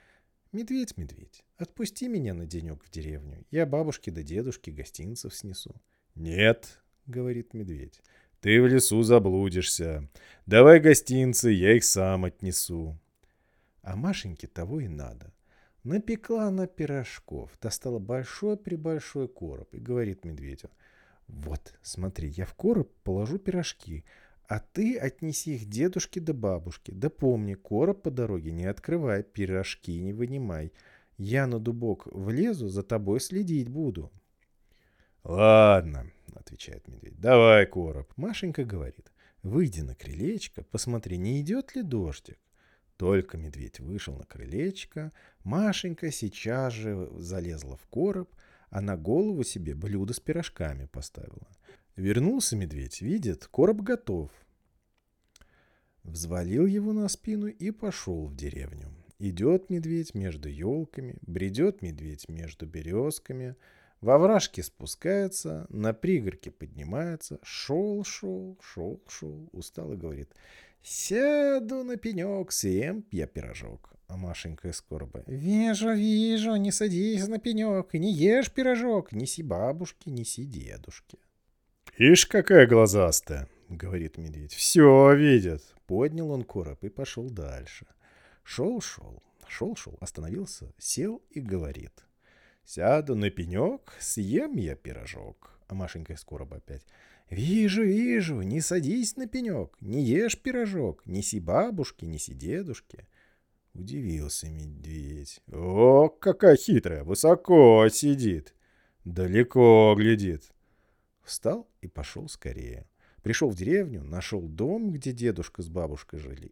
Медведь, медведь, отпусти меня на денек в деревню. Я бабушке до да дедушки гостиницев снесу. Нет. Говорит медведь: "Ты в лесу заблудишься. Давай гостинцы, я их сам отнесу. А Машеньке того и надо. Напекла она пирожков, достала большой при большой короб и говорит медведю: "Вот, смотри, я в короб положу пирожки, а ты отнеси их дедушке до да бабушки. Да помни, короб по дороге не открывай, пирожки не вынимай. Я на дубок влезу, за тобой следить буду. Ладно." отвечает медведь. Давай, короб. Машенька говорит, выйди на крылечко, посмотри, не идет ли дождик. Только медведь вышел на крылечко. Машенька сейчас же залезла в короб, а на голову себе блюдо с пирожками поставила. Вернулся медведь, видит, короб готов. Взвалил его на спину и пошел в деревню. Идет медведь между елками, бредет медведь между березками. В овражке спускается, на пригорке поднимается, шел-шел, шел-шел, устал и говорит «Сяду на пенек, съем я пирожок». А Машенька из «Вижу-вижу, не садись на пенек, не ешь пирожок, неси бабушки, неси дедушки". «Ишь, какая глазастая», — говорит медведь, — «все видят». Поднял он короб и пошел дальше. Шел-шел, шел-шел, остановился, сел и говорит... Сяду на пенек, съем я пирожок. А Машенька скоро короба опять. Вижу, вижу, не садись на пенек, не ешь пирожок, неси бабушки, неси дедушки. Удивился медведь. О, какая хитрая, высоко сидит, далеко глядит. Встал и пошел скорее. Пришел в деревню, нашел дом, где дедушка с бабушкой жили,